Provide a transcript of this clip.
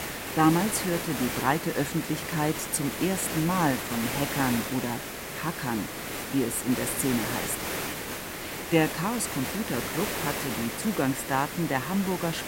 Damals hörte die breite Öffentlichkeit zum ersten Mal von Hackern oder Hackern, wie es in der Szene heißt. Der Chaos Computer Club hatte die Zugangsdaten der Hamburger